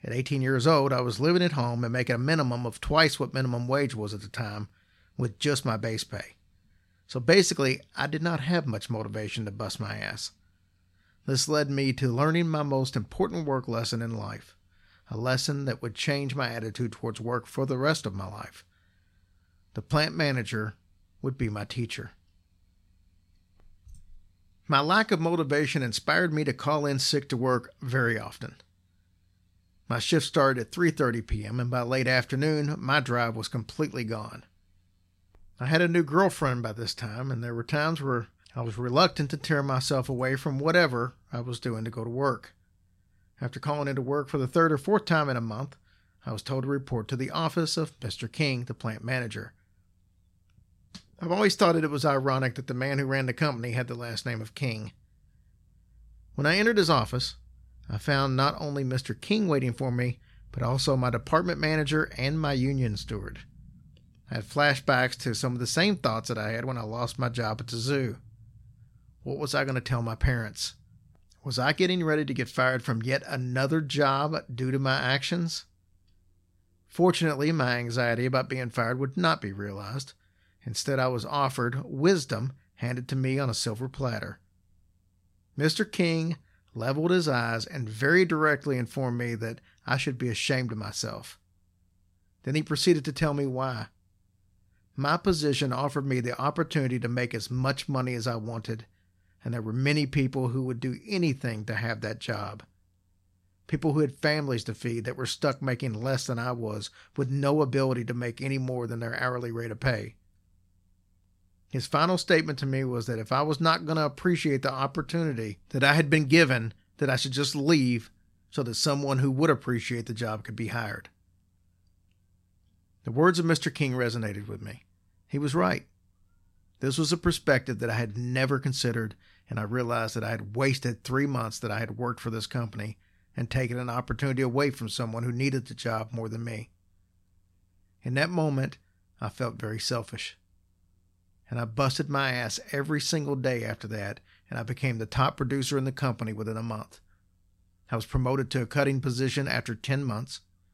at 18 years old, I was living at home and making a minimum of twice what minimum wage was at the time with just my base pay. So basically, I did not have much motivation to bust my ass. This led me to learning my most important work lesson in life, a lesson that would change my attitude towards work for the rest of my life. The plant manager would be my teacher. My lack of motivation inspired me to call in sick to work very often. My shift started at 3:30 p.m, and by late afternoon, my drive was completely gone. I had a new girlfriend by this time, and there were times where I was reluctant to tear myself away from whatever I was doing to go to work. After calling to work for the third or fourth time in a month, I was told to report to the office of Mr. King, the plant manager. I've always thought that it was ironic that the man who ran the company had the last name of King. When I entered his office, I found not only Mr. King waiting for me, but also my department manager and my union steward. I had flashbacks to some of the same thoughts that I had when I lost my job at the zoo. What was I going to tell my parents? Was I getting ready to get fired from yet another job due to my actions? Fortunately, my anxiety about being fired would not be realized. Instead, I was offered wisdom handed to me on a silver platter. Mr. King leveled his eyes and very directly informed me that I should be ashamed of myself. Then he proceeded to tell me why. My position offered me the opportunity to make as much money as I wanted, and there were many people who would do anything to have that job, people who had families to feed that were stuck making less than I was, with no ability to make any more than their hourly rate of pay. His final statement to me was that if I was not going to appreciate the opportunity that I had been given, that I should just leave so that someone who would appreciate the job could be hired. The words of Mr. King resonated with me. He was right. This was a perspective that I had never considered, and I realized that I had wasted 3 months that I had worked for this company and taken an opportunity away from someone who needed the job more than me. In that moment, I felt very selfish. And I busted my ass every single day after that, and I became the top producer in the company within a month. I was promoted to a cutting position after 10 months.